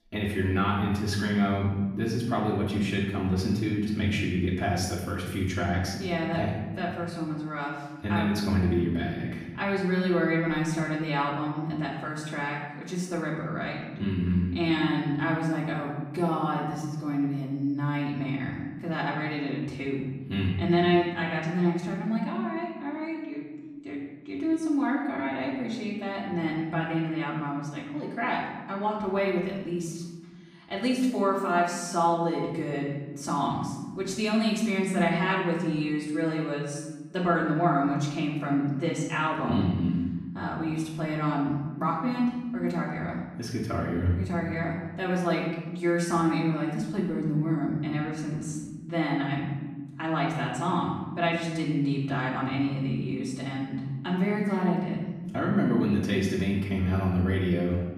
and if you're not into Screamo, this is probably what you should come listen to just make sure you get past the first few tracks yeah that that first one was rough and then I, it's going to be your bag i was really worried when i started the album at that first track which is the ripper right mm-hmm. and i was like oh god this is going to be a nightmare because I, I rated it a two mm. and then I, I got to the next track and i'm like all right all right you're, you're, you're doing some work all right i appreciate that and then by the end of the album i was like holy crap i walked away with at least at least four or five solid good songs, which the only experience that I had with you used really was The Bird and the Worm, which came from this album. Mm-hmm. Uh, we used to play it on Rock Band or Guitar Hero? It's Guitar Hero. Guitar Hero. That was like your song that you were like, let's play Bird and the Worm. And ever since then, I, I liked that song, but I just didn't deep dive on any of the used and I'm very glad I did. I remember when The Taste of Ink came out on the radio.